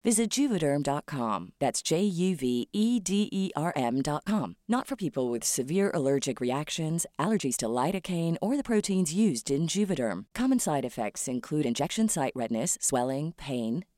visit juvederm.com. That's J U V E D E R M.com not for people with severe allergic reactions allergies to lidocaine or the proteins used in juvederm common side effects include injection site redness swelling pain